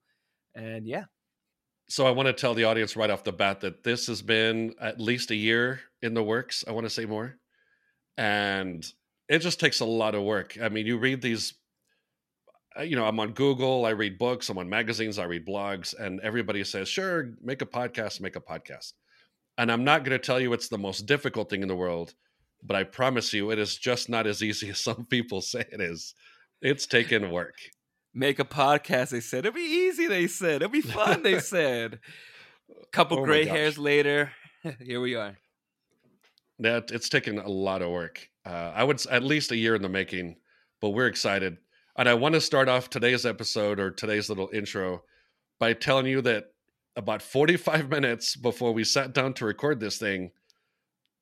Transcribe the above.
and yeah so i want to tell the audience right off the bat that this has been at least a year in the works i want to say more and it just takes a lot of work. I mean, you read these, you know, I'm on Google, I read books, I'm on magazines, I read blogs, and everybody says, sure, make a podcast, make a podcast. And I'm not going to tell you it's the most difficult thing in the world, but I promise you it is just not as easy as some people say it is. It's taken work. make a podcast, they said. It'll be easy, they said. It'll be fun, they said. A couple oh, gray hairs later, here we are that it's taken a lot of work. Uh I would say at least a year in the making, but we're excited. And I want to start off today's episode or today's little intro by telling you that about 45 minutes before we sat down to record this thing,